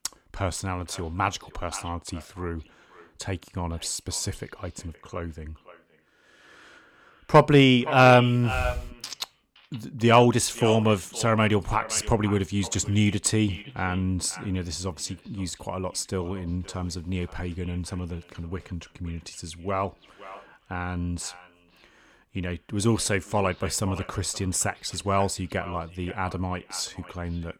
personality or magical personality through taking on a specific item of clothing. Probably um, th- the oldest form of ceremonial practice probably would have used just nudity, and you know this is obviously used quite a lot still in terms of neo pagan and some of the kind of Wiccan communities as well, and. You know, it was also followed by some of the Christian sects as well. So you get like the Adamites who claim